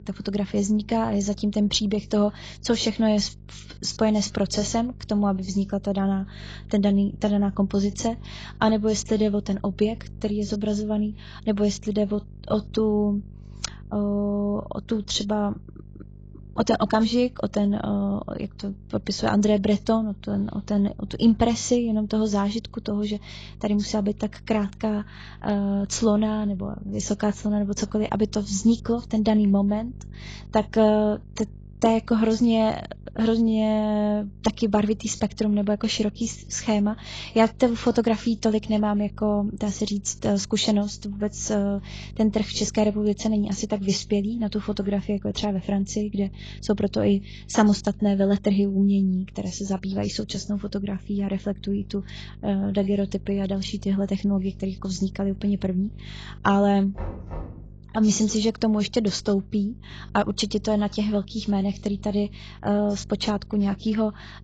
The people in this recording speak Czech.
ta fotografie vzniká a je zatím ten příběh toho, co všechno je spojené s procesem k tomu, aby vznikla ta daná, ten daný, ta daná kompozice. A nebo jestli jde o ten objekt, který je zobrazovaný, nebo jestli jde o, o, tu, o, o tu třeba o ten okamžik, o ten, o, jak to popisuje André Breton, o, ten, o, ten, o, tu impresi, jenom toho zážitku, toho, že tady musela být tak krátká uh, clona, nebo vysoká clona, nebo cokoliv, aby to vzniklo v ten daný moment, tak uh, t- to je jako hrozně, hrozně, taky barvitý spektrum nebo jako široký schéma. Já te fotografii tolik nemám, jako dá se říct, zkušenost. Vůbec ten trh v České republice není asi tak vyspělý na tu fotografii, jako je třeba ve Francii, kde jsou proto i samostatné veletrhy umění, které se zabývají současnou fotografií a reflektují tu daguerotypy a další tyhle technologie, které jako vznikaly úplně první. Ale a myslím si, že k tomu ještě dostoupí. A určitě to je na těch velkých jménech, který tady z počátku nějakého